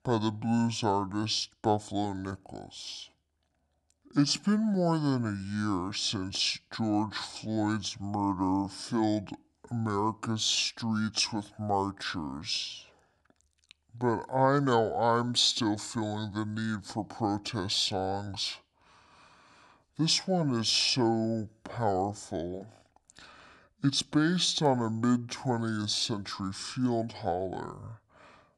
by the blues artist Buffalo Nichols. It's been more than a year since George Floyd's murder filled America's streets with marchers. But I know I'm still feeling the need for protest songs. This one is so powerful. It's based on a mid 20th century field holler,